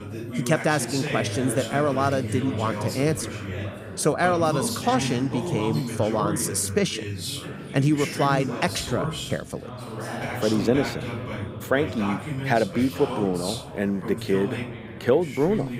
He kept asking questions that Aralata didn't want to answer, so Aralata's caution became full-on suspicion, and he replied extra carefully. Freddie's innocent. Frankie had a beef with Bruno and the kid killed Bruno.